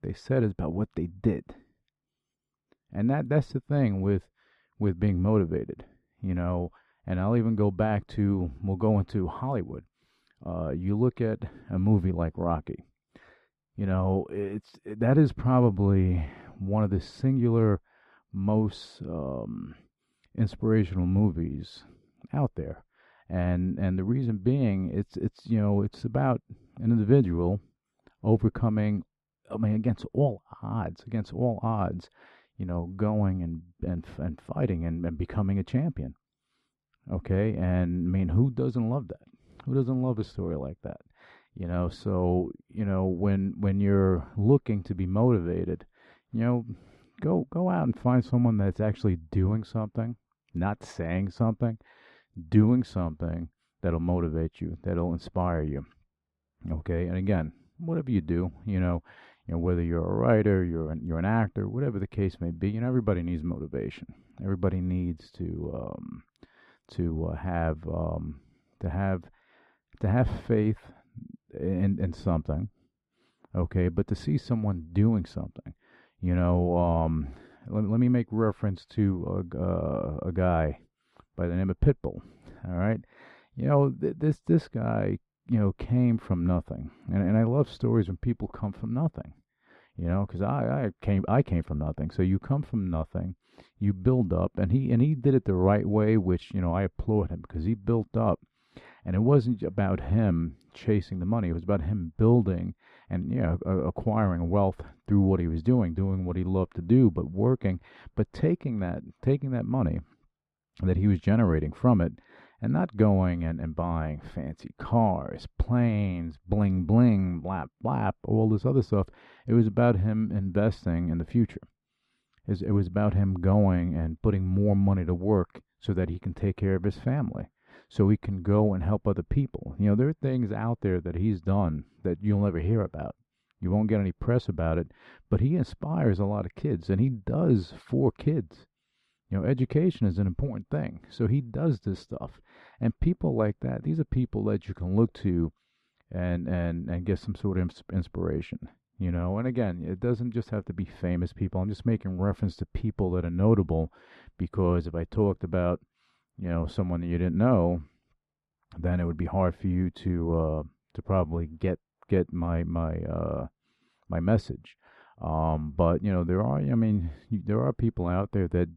they said it's about what they did and that that's the thing with with being motivated you know and i'll even go back to we'll go into hollywood uh, you look at a movie like Rocky. You know, it's it, that is probably one of the singular most um, inspirational movies out there. And and the reason being, it's it's you know, it's about an individual overcoming, I mean, against all odds, against all odds, you know, going and and and fighting and, and becoming a champion. Okay, and I mean, who doesn't love that? Who doesn't love a story like that? You know, so you know, when when you're looking to be motivated, you know, go go out and find someone that's actually doing something, not saying something, doing something that'll motivate you, that'll inspire you. Okay, and again, whatever you do, you know, you know, whether you're a writer, you're an you're an actor, whatever the case may be, you know, everybody needs motivation. Everybody needs to um to uh, have um to have to have faith in, in something, okay, but to see someone doing something. You know, um, let, let me make reference to a, uh, a guy by the name of Pitbull, all right? You know, th- this, this guy, you know, came from nothing. And, and I love stories when people come from nothing. You know, because I, I came, I came from nothing. So you come from nothing, you build up, and he and he did it the right way, which you know I applaud him because he built up, and it wasn't about him chasing the money; it was about him building and you know, acquiring wealth through what he was doing, doing what he loved to do, but working, but taking that taking that money. That he was generating from it and not going and, and buying fancy cars, planes, bling, bling, blap, blap, all this other stuff. It was about him investing in the future. It was about him going and putting more money to work so that he can take care of his family, so he can go and help other people. You know, there are things out there that he's done that you'll never hear about. You won't get any press about it, but he inspires a lot of kids and he does for kids you know, education is an important thing, so he does this stuff. and people like that, these are people that you can look to and, and, and get some sort of inspiration. you know, and again, it doesn't just have to be famous people. i'm just making reference to people that are notable because if i talked about, you know, someone that you didn't know, then it would be hard for you to, uh, to probably get, get my, my, uh, my message. Um, but you know, there are, I mean, there are people out there that,